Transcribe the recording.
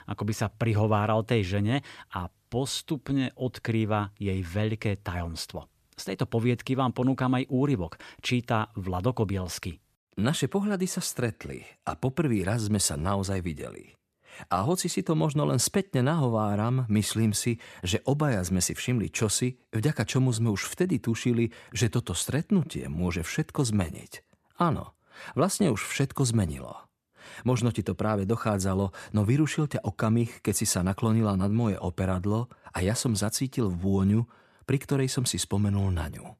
ako by sa prihováral tej žene a postupne odkrýva jej veľké tajomstvo. Z tejto poviedky vám ponúkam aj úryvok. Číta Vlado Kobielský. Naše pohľady sa stretli a poprvý raz sme sa naozaj videli. A hoci si to možno len spätne nahováram, myslím si, že obaja sme si všimli čosi, vďaka čomu sme už vtedy tušili, že toto stretnutie môže všetko zmeniť. Áno, vlastne už všetko zmenilo. Možno ti to práve dochádzalo, no vyrušil ťa okamih, keď si sa naklonila nad moje operadlo a ja som zacítil vôňu, pri ktorej som si spomenul na ňu.